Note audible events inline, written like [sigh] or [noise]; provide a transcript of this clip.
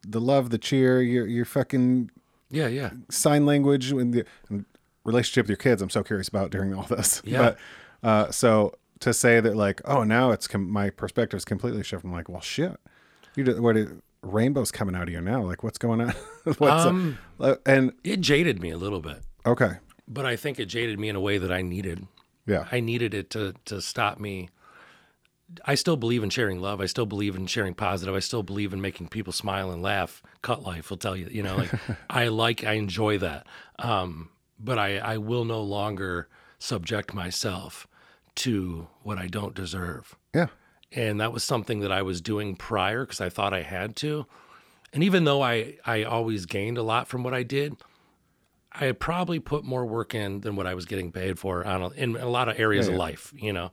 the love the cheer you're you fucking yeah yeah sign language and the relationship with your kids i'm so curious about during all this yeah [laughs] but, uh so to say that like oh now it's com- my perspective's completely shifted i'm like well shit you did what it did- Rainbow's coming out of you now. Like what's going on? [laughs] what's um, uh, and it jaded me a little bit. Okay. But I think it jaded me in a way that I needed. Yeah. I needed it to, to stop me. I still believe in sharing love. I still believe in sharing positive. I still believe in making people smile and laugh. Cut life will tell you, you know, like [laughs] I like I enjoy that. Um, but I I will no longer subject myself to what I don't deserve. Yeah. And that was something that I was doing prior because I thought I had to. And even though I, I always gained a lot from what I did, I had probably put more work in than what I was getting paid for on a, in a lot of areas yeah, of yeah. life, you know,